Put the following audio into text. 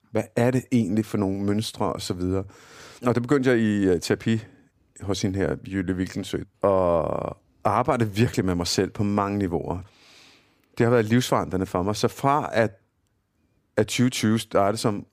hvad er det egentlig for nogle mønstre og så videre. Og det begyndte jeg i terapi hos sin her, Jylle Vilkensø, og arbejde virkelig med mig selv på mange niveauer. Det har været livsforandrende for mig. Så fra at, at 2020 startede, som,